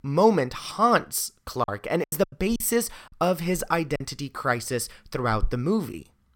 moment haunts Clark and is the basis of his identity crisis throughout the movie.